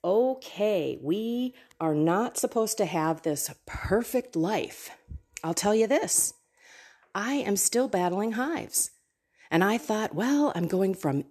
okay. We are not supposed to have this perfect life. I'll tell you this I am still battling hives. And I thought, well, I'm going from